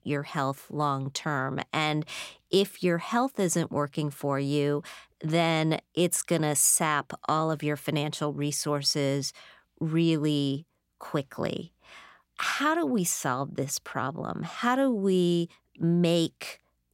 your health long term. And if your health isn't working for you, then it's going to sap all of your financial resources really quickly. How do we solve this problem? How do we make